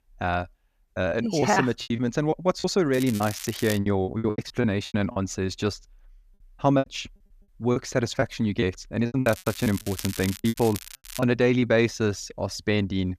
You. Uh, uh, an yeah. awesome achievement. And what, what's also really nice to hear in your, your explanation and answer is just how much work satisfaction you get. And isn't that such an important thing? People on a daily basis are spending